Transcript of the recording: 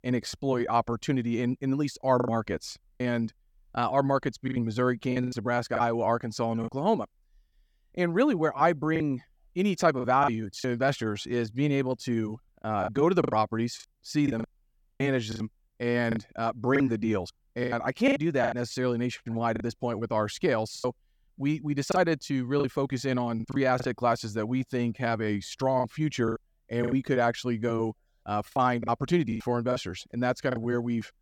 and exploit opportunity in, in at least our markets and uh, our markets being missouri kansas nebraska iowa arkansas and oklahoma and really where i bring any type of value to investors is being able to uh, go to the properties see them manage them and uh, bring the deals and i can't do that necessarily nationwide at this point with our scale so we, we decided to really focus in on three asset classes that we think have a strong future and we could actually go uh, find opportunities for investors and that's kind of where we've